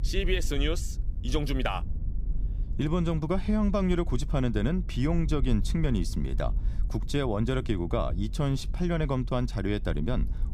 CBS 뉴스 이정주입니다. 일본 정부가 해양 방류를 고집하는 데는 비용적인 측면이 있습니다. 국제 원자력 기구가 2018년에 검토한 자료에 따르면